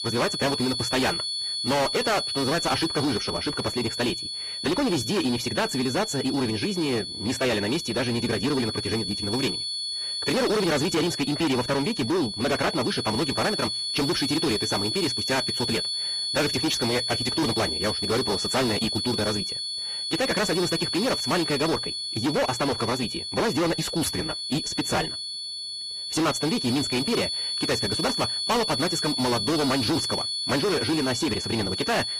развивается прямо вот именно постоянно. Но это, что называется, ошибка выжившего, ошибка последних столетий. Далеко не везде и не всегда цивилизация и уровень жизни не стояли на месте и даже не деградировали на протяжении длительного времени. К примеру, уровень развития Римской империи во втором веке был многократно выше по многим параметрам, чем бывшие территории этой самой империи спустя 500 лет. Даже в техническом и архитектурном плане, я уж не говорю про социальное и культурное развитие. Китай как раз один из таких примеров с маленькой оговоркой. Его остановка в развитии была сделана искусственно и специально. В 17 веке Минская империя, китайское государство пало под натиском молодого маньчжурского. Маньчжуры жили на севере современного Китая,